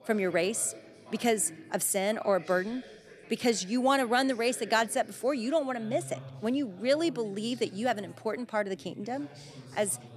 from your race because of sin or a burden, because you want to run the race that God set before you. You don't want to miss it. When you really believe that you have an important part of the kingdom, as